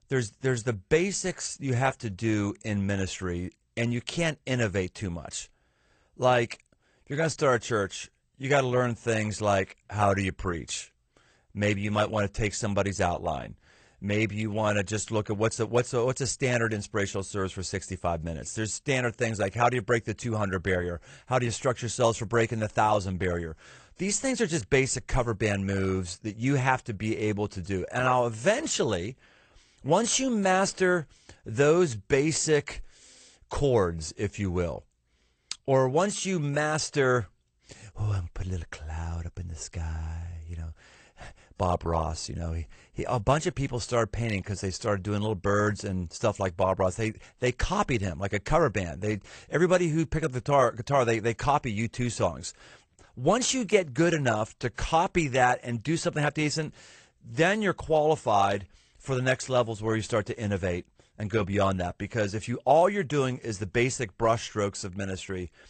There's, there's the basics you have to do in ministry, and you can't innovate too much. Like, if you're going to start a church, you got to learn things like how do you preach? Maybe you might want to take somebody's outline. Maybe you want to just look at what's a, what's, a, what's a standard inspirational service for 65 minutes. There's standard things like how do you break the 200 barrier? How do you structure cells for breaking the thousand barrier? These things are just basic cover band moves that you have to be able to do. And I'll eventually, once you master those basic chords, if you will, or once you master, oh, I'm gonna put a little cloud up in the sky, you know. Bob Ross, you know, he, he a bunch of people started painting because they started doing little birds and stuff like Bob Ross. They they copied him like a cover band. They everybody who pick up the guitar, guitar they they copy you two songs. Once you get good enough to copy that and do something half decent, then you're qualified for the next levels where you start to innovate and go beyond that. Because if you all you're doing is the basic brushstrokes of ministry,